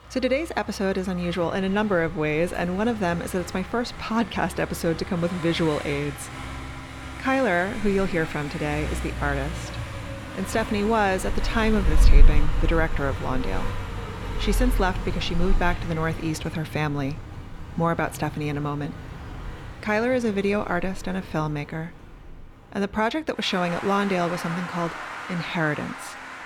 So, today's episode is unusual in a number of ways, and one of them is that it's my first podcast episode to come with visual aids. Kyler, who you'll hear from today, is the artist. And Stephanie was, at the time of this taping, the director of Lawndale. She since left because she moved back to the Northeast with her family. More about Stephanie in a moment. Kyler is a video artist and a filmmaker. And the project that was showing at Lawndale was something called Inheritance.